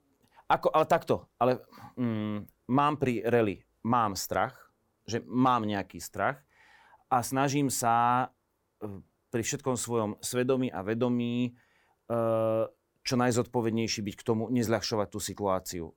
ako, ale takto, ale mm, mám pri reli, mám strach, že mám nejaký strach a snažím sa pri všetkom svojom svedomí a vedomí čo najzodpovednejší byť k tomu, nezľahšovať tú situáciu.